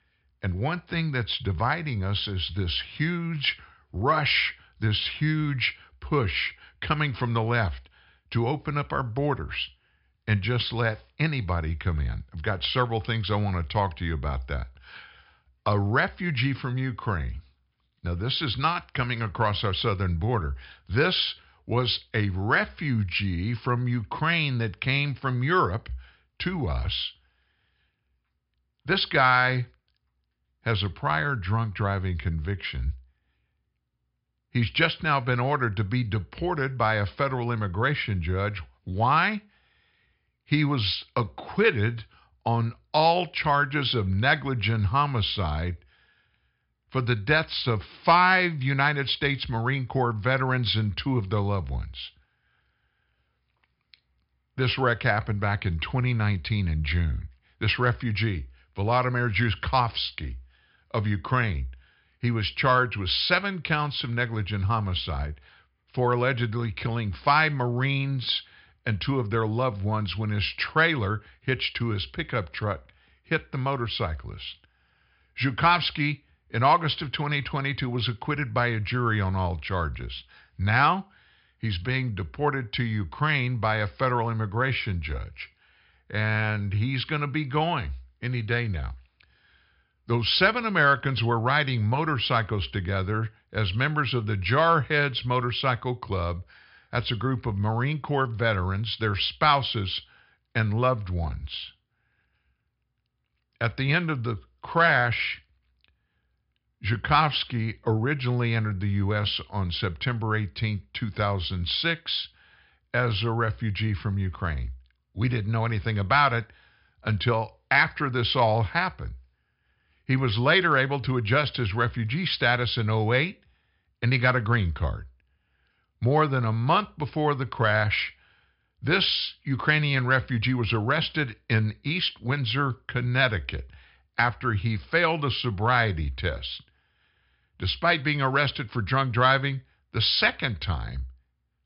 and one thing that's dividing us is this huge rush this huge push coming from the left to open up our borders and just let anybody come in i've got several things i want to talk to you about that a refugee from ukraine now this is not coming across our southern border this was a refugee from Ukraine that came from Europe to us. This guy has a prior drunk driving conviction. He's just now been ordered to be deported by a federal immigration judge. Why? He was acquitted on all charges of negligent homicide for the deaths of five united states marine corps veterans and two of their loved ones this wreck happened back in 2019 in june this refugee vladimir zhukovsky of ukraine he was charged with seven counts of negligent homicide for allegedly killing five marines and two of their loved ones when his trailer hitched to his pickup truck hit the motorcyclist zhukovsky in august of 2022 was acquitted by a jury on all charges now he's being deported to ukraine by a federal immigration judge and he's going to be going any day now. those seven americans were riding motorcycles together as members of the jar heads motorcycle club that's a group of marine corps veterans their spouses and loved ones at the end of the crash. Zhukovsky originally entered the U.S. on September 18, 2006, as a refugee from Ukraine. We didn't know anything about it until after this all happened. He was later able to adjust his refugee status in 2008, and he got a green card. More than a month before the crash, this Ukrainian refugee was arrested in East Windsor, Connecticut, after he failed a sobriety test. Despite being arrested for drunk driving the second time